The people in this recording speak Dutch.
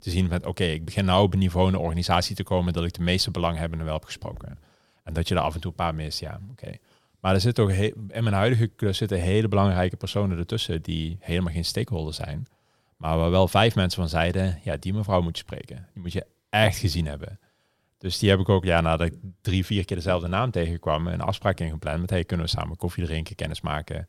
te zien... Oké, okay, ik begin nou op een niveau in de organisatie te komen... dat ik de meeste belanghebbenden wel heb gesproken. En dat je er af en toe een paar mist, ja. Oké. Okay. Maar er zit toch heel, in mijn huidige klus zitten hele belangrijke personen ertussen. die helemaal geen stakeholder zijn. maar waar wel vijf mensen van zeiden. ja, die mevrouw moet je spreken. Die moet je echt gezien hebben. Dus die heb ik ook, ja, nadat ik drie, vier keer dezelfde naam tegenkwam. een afspraak ingepland. met hey, kunnen we samen koffie drinken, kennis maken.